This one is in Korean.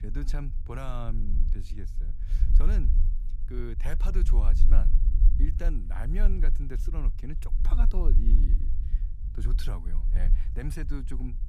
참 보람되시겠어요. 저는 그 대파도 좋아하지만 일단, 라면 같은 데쓸어넣기에는 쪽파가 더이더 더 좋더라고요. 예. 냄새도 조금,